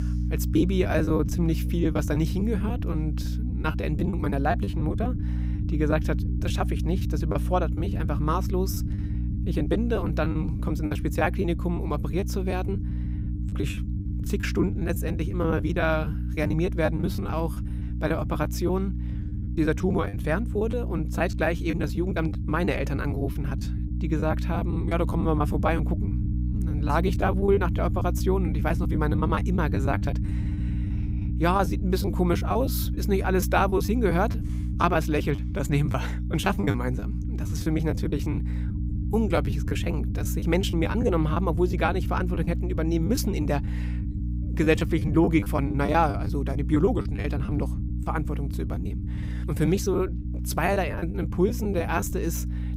Als Baby, also ziemlich viel, was da nicht hingehört. Und nach der Entbindung meiner leiblichen Mutter, die gesagt hat: Das schaffe ich nicht, das überfordert mich einfach maßlos. Ich entbinde und dann kommt es in das Spezialklinikum, um operiert zu werden. Wirklich zig Stunden letztendlich immer mal wieder reanimiert werden müssen, auch bei der Operation. Dieser Tumor entfernt wurde und zeitgleich eben das Jugendamt meine Eltern angerufen hat, die gesagt haben: Ja, da kommen wir mal vorbei und gucken. Dann lag ich da wohl nach der Operation und ich weiß noch, wie meine Mama immer gesagt hat, ja, sieht ein bisschen komisch aus, ist nicht alles da, wo es hingehört, aber es lächelt, das nehmen wir und schaffen gemeinsam. Das ist für mich natürlich ein unglaubliches Geschenk, dass sich Menschen mir angenommen haben, obwohl sie gar nicht Verantwortung hätten übernehmen müssen in der gesellschaftlichen Logik von, naja, also deine biologischen Eltern haben doch Verantwortung zu übernehmen. Und für mich so zweierlei Impulsen. Der erste ist,